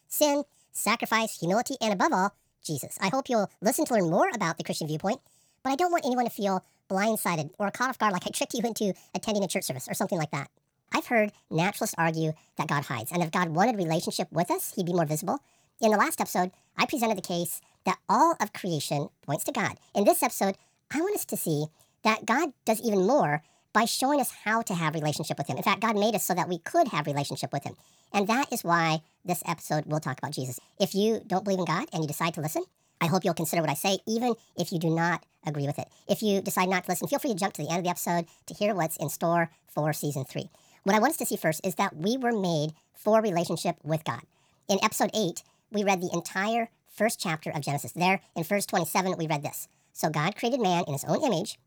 sin, sacrifice, humility, and above all, Jesus. I hope you'll listen to learn more about the Christian viewpoint but i don't want anyone to feel blindsided or caught off guard like i tricked you into attending a church service or something like that i've heard naturalists argue that god hides and that if god wanted relationship with us he'd be more visible in the last episode i presented the case that all of creation points to god in this episode i want us to see that god does even more by showing us how to have relationship with him. In fact, God made us so that we could have relationship with him. And that is why this episode will talk about Jesus. If you don't believe in God and you decide to listen, I hope you'll consider what I say even if you do not agree with it. If you decide not to listen, feel free to jump to the end of the episode to hear what's in store for season 3. What I want us to see first is that we were made for relationship with God. In episode 8, we read the entire first chapter of Genesis. There, in verse 27, we read this. So God created man in his own image.